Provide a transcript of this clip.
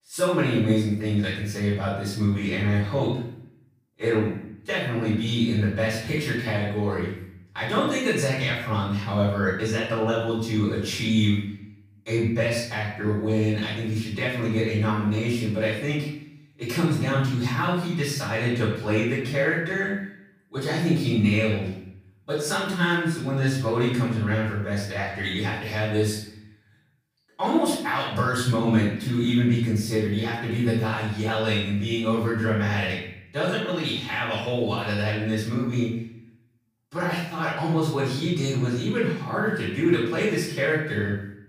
So many amazing things I can say about this movie, and I hope it'll definitely be in the best picture category. I don't think that Zach Efron, however, is at the level to achieve a best actor win. I think he should definitely get a nomination, but I think it comes down to how he decided to play the character, which I think he nailed. But sometimes when this voting comes around for best actor, you have to have this almost outburst moment to even be considered. You have to be the guy yelling and being over dramatic. Doesn't really have a whole lot of that in this movie. But I thought almost what he did was even harder to do to play this character